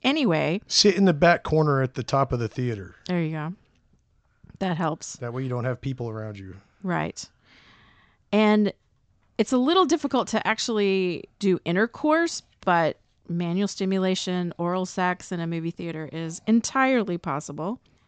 Anyway, sit in the back corner at the top of the theater. There you go. That helps. That way you don't have people around you. Right. And it's a little difficult to actually do intercourse, but manual stimulation, oral sex in a movie theater is entirely possible